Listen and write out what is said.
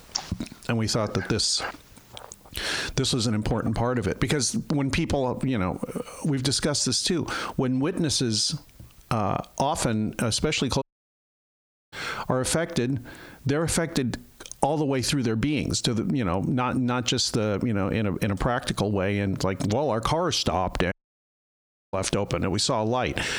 and we thought that this this was an important part of it because when people you know we've discussed this too when witnesses uh, often especially close are affected they're affected all the way through their beings to the you know not not just the you know in a, in a practical way and like well our car stopped and left open and we saw a light